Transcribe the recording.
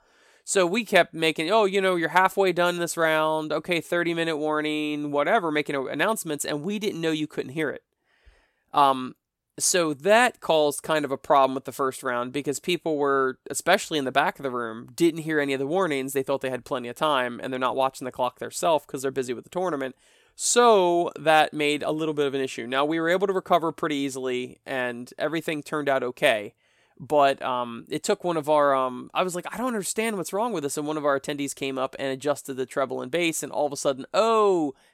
So, we kept making, oh, you know, you're halfway done this round. Okay, 30 minute warning, whatever, making announcements. And we didn't know you couldn't hear it. Um, so that caused kind of a problem with the first round because people were, especially in the back of the room, didn't hear any of the warnings. They thought they had plenty of time and they're not watching the clock themselves because they're busy with the tournament. So that made a little bit of an issue. Now we were able to recover pretty easily and everything turned out okay. But um, it took one of our, um, I was like, I don't understand what's wrong with this. And one of our attendees came up and adjusted the treble and bass. And all of a sudden, oh,